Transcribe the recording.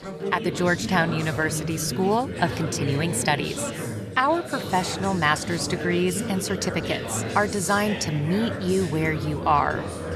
at the Georgetown University School of Continuing Studies. Our professional master's degrees and certificates are designed to meet you where you are